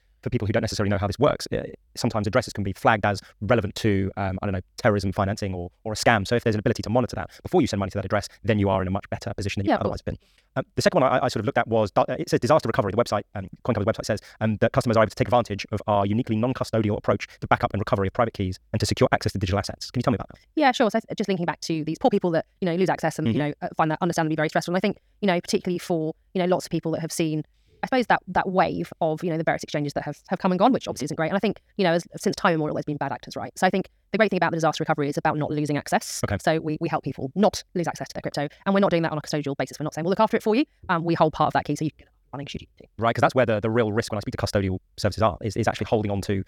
for people who don't necessarily know how this works, it, sometimes addresses can be flagged as relevant to, um, i don't know, terrorism financing or or a scam. So, if there's an ability to monitor that before you send money to that address, then you are in a much better position than you yeah, otherwise or- have been. Um, the second one I, I sort of looked at was uh, it says disaster recovery. The website, um, Coincover's website, says um, that customers are able to take advantage of our uniquely non custodial approach to backup and recovery of private keys and to secure access to digital assets. Can you tell me about that? Yeah, sure. So, just linking back to these poor people that. You know, lose access, and mm-hmm. you know, uh, find that understandably very stressful. And I think, you know, particularly for you know, lots of people that have seen, I suppose that that wave of you know the various exchanges that have have come and gone, which obviously isn't great. And I think, you know, as since time immemorial, there's been bad actors, right? So I think the great thing about the disaster recovery is about not losing access. Okay. So we we help people not lose access to their crypto, and we're not doing that on a custodial basis. We're not saying we'll look after it for you um we hold part of that key so you can get running you to. right because that's where the the real risk when i speak to custodial services are is is actually holding on to